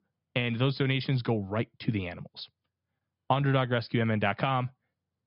And those donations go right to the animals. UnderdogRescueMN.com.